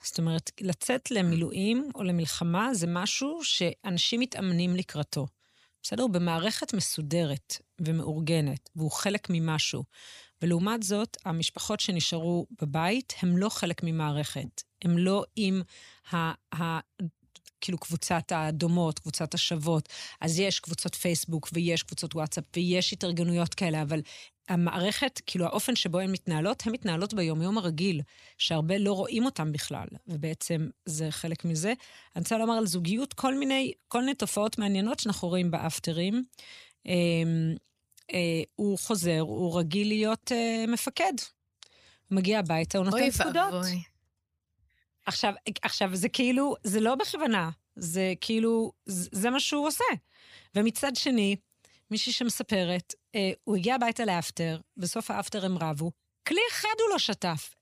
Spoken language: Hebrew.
זאת אומרת, לצאת למילואים או למלחמה זה משהו שאנשים מתאמנים לקראתו, בסדר? הוא במערכת מסודרת ומאורגנת, והוא חלק ממשהו. ולעומת זאת, המשפחות שנשארו בבית הן לא חלק ממערכת, הן לא עם ה... ה... כאילו קבוצת הדומות, קבוצת השוות, אז יש קבוצות פייסבוק, ויש קבוצות וואטסאפ, ויש התארגנויות כאלה, אבל המערכת, כאילו האופן שבו הן מתנהלות, הן מתנהלות ביום-יום הרגיל, שהרבה לא רואים אותן בכלל, ובעצם זה חלק מזה. אני רוצה לומר על זוגיות, כל מיני, כל מיני תופעות מעניינות שאנחנו רואים באפטרים. אה, אה, הוא חוזר, הוא רגיל להיות אה, מפקד. הוא מגיע הביתה, הוא נותן פקודות. אוי ואבוי. עכשיו, עכשיו, זה כאילו, זה לא בכוונה, זה כאילו, זה מה שהוא עושה. ומצד שני, מישהי שמספרת, אה, הוא הגיע הביתה לאפטר, בסוף האפטר הם רבו, כלי אחד הוא לא שטף,